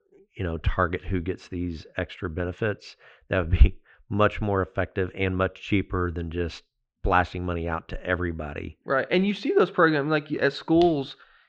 you know target who gets these extra benefits, that would be much more effective and much cheaper than just blasting money out to everybody, right? And you see those programs like at schools,